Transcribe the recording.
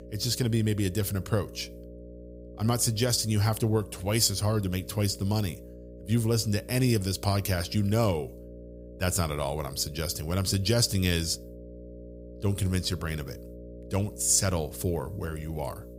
It's just going to be maybe a different approach. I'm not suggesting you have to work twice as hard to make twice the money. If you've listened to any of this podcast, you know that's not at all what I'm suggesting. What I'm suggesting is don't convince your brain of it, don't settle for where you are.